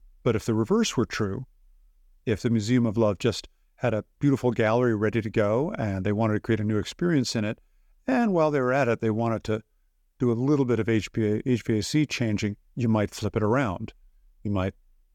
But if the reverse were true, if the Museum of Love just had a beautiful gallery ready to go and they wanted to create a new experience in it, and while they were at it, they wanted to do a little bit of HVAC HB, changing, you might flip it around. You might